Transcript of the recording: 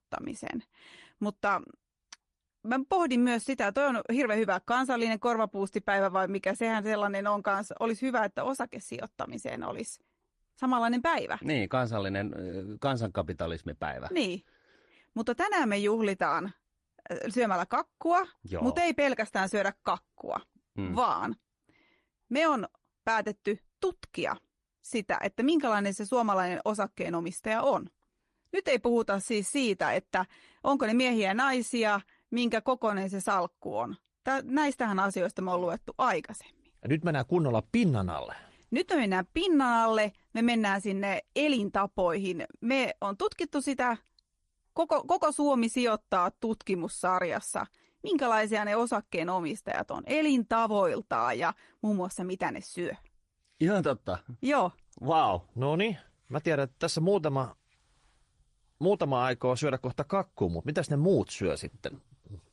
Mutta mä pohdin myös sitä, että on hirveän hyvä kansallinen korvapuustipäivä vai mikä sehän sellainen on kans, Olisi hyvä, että osakesijoittamiseen olisi samanlainen päivä. Niin, kansallinen kansankapitalismipäivä. Niin, mutta tänään me juhlitaan syömällä kakkua, joo. mutta ei pelkästään syödä kakkua, mm. vaan me on päätetty tutkia sitä, että minkälainen se suomalainen osakkeenomistaja on. Nyt ei puhuta siis siitä, että onko ne miehiä ja naisia, minkä kokoinen se salkku on. Tää, näistähän asioista me on luettu aikaisemmin. Ja nyt mennään kunnolla pinnan alle. Nyt me mennään pinnan alle, me mennään sinne elintapoihin. Me on tutkittu sitä, koko, koko Suomi sijoittaa tutkimussarjassa, minkälaisia ne osakkeenomistajat on, elintavoiltaan ja muun mm. muassa mitä ne syö. Ihan totta. Joo. Wow. No niin, mä tiedän, että tässä muutama, muutama aikaa syödä kohta kakkuun, mutta mitä ne muut syö sitten?